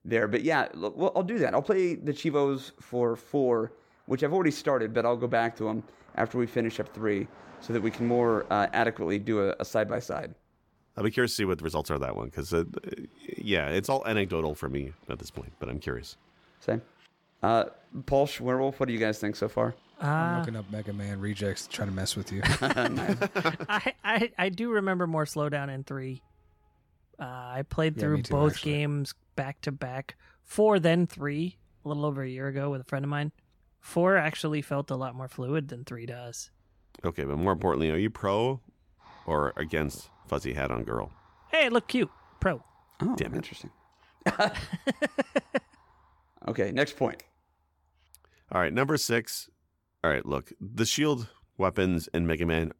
there. But yeah, look, well, I'll do that. I'll play the Chivos for four, which I've already started, but I'll go back to them after we finish up three so that we can more uh, adequately do a side by side. I'll be curious to see what the results are of that one because, uh, yeah, it's all anecdotal for me at this point, but I'm curious. Same. Uh, Paul Werewolf. what do you guys think so far? I'm looking uh, up Mega Man rejects trying to mess with you. nice. I, I, I do remember more slowdown in three. Uh, I played yeah, through too, both actually. games back to back. Four then three, a little over a year ago with a friend of mine. Four actually felt a lot more fluid than three does. Okay, but more importantly, are you pro or against fuzzy hat on girl? Hey, look cute. Pro. Oh, Damn interesting. okay, next point. All right, number six. All right, look, the shield weapons in Mega Man